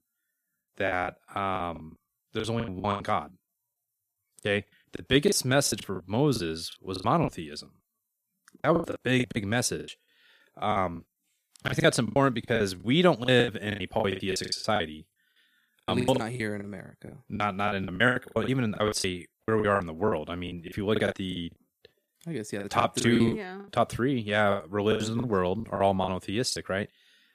that um, there's only one God. Okay, the biggest message for Moses was monotheism. That was the big, big message. Um, I think that's important because we don't live in a polytheistic society. At least um, mo- not here in America. Not not in America. Well, even in, I would say where we are in the world. I mean, if you look at the, I guess yeah, the top, top three, two, yeah. top three, yeah, religions right. in the world are all monotheistic, right?